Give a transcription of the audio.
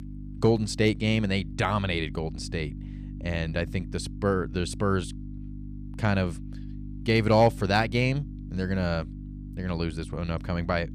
Golden State game, and they dominated Golden State. And I think the Spur the Spurs kind of gave it all for that game, and they're gonna they're gonna lose this one upcoming by